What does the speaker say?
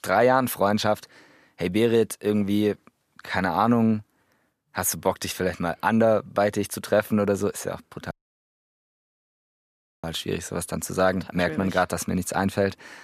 drei Jahren Freundschaft, hey Berit, irgendwie, keine Ahnung, hast du Bock, dich vielleicht mal anderweitig zu treffen oder so? Ist ja auch brutal schwierig, sowas dann zu sagen. Das merkt man gerade, dass mir nichts einfällt.